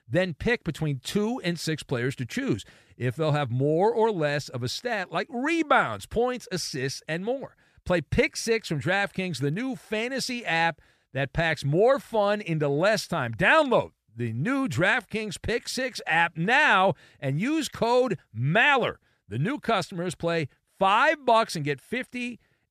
then pick between two and six players to choose. If they'll have more or less of a stat, like rebounds, points, assists, and more. Play Pick Six from DraftKings, the new fantasy app that packs more fun into less time. Download. The new DraftKings Pick Six app now and use code MALLER. The new customers play five bucks and get 50